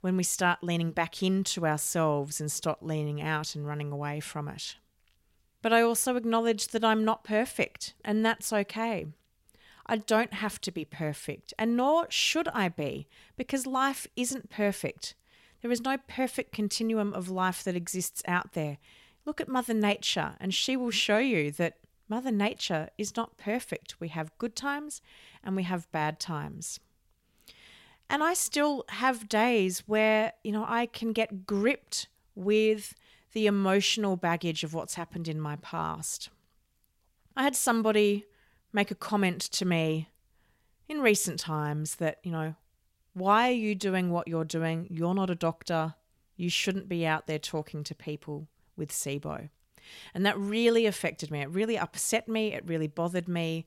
when we start leaning back into ourselves and stop leaning out and running away from it but I also acknowledge that I'm not perfect, and that's okay. I don't have to be perfect, and nor should I be, because life isn't perfect. There is no perfect continuum of life that exists out there. Look at Mother Nature, and she will show you that Mother Nature is not perfect. We have good times and we have bad times. And I still have days where, you know, I can get gripped with. The emotional baggage of what's happened in my past. I had somebody make a comment to me in recent times that, you know, why are you doing what you're doing? You're not a doctor. You shouldn't be out there talking to people with SIBO. And that really affected me. It really upset me. It really bothered me.